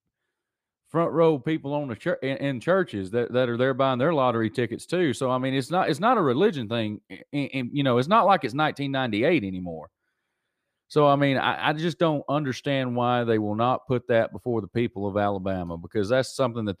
Front row people on the church, in, in churches that, that are there buying their lottery tickets too. So I mean, it's not it's not a religion thing, and, and, you know, it's not like it's 1998 anymore. So I mean, I, I just don't understand why they will not put that before the people of Alabama because that's something that